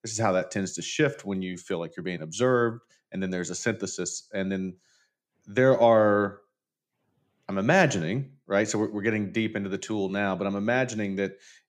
this is how that tends to shift when you feel like you're being observed. And then there's a synthesis. And then there are. I'm imagining, right? So we're, we're getting deep into the tool now, but I'm imagining that